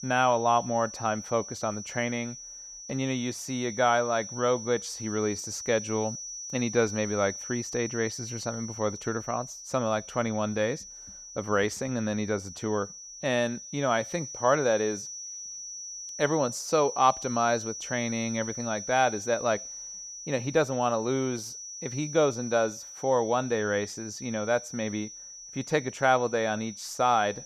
now a lot more time focused on the training. And, you know, you see a guy like Roglic, he released a schedule and he does maybe like three stage races or something before the Tour de France, something like 21 days of racing. And then he does the tour and you know i think part of that is everyone's so optimized with training everything like that is that like you know he doesn't want to lose if he goes and does four one day races you know that's maybe if you take a travel day on each side